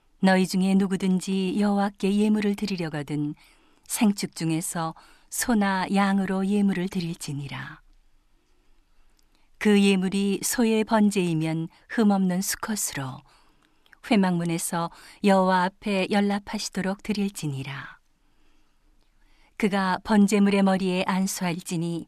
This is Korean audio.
너희 중에 누구든지 여호와께 예물을 드리려거든 생축 중에서 소나 양으로 예물을 드릴지니라 그 예물이 소의 번제이면 흠없는 수컷으로 회막문에서 여호와 앞에 연락하시도록 드릴지니라. 그가 번제물의 머리에 안수할지니